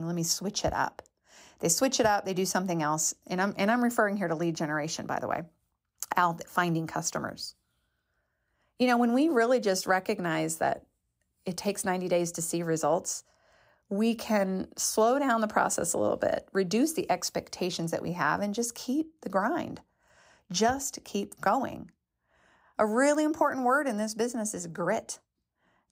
Let me switch it up. They switch it up. They do something else. And I'm, and I'm referring here to lead generation, by the way, out finding customers. You know, when we really just recognize that it takes 90 days to see results, we can slow down the process a little bit, reduce the expectations that we have, and just keep the grind, just keep going. A really important word in this business is grit,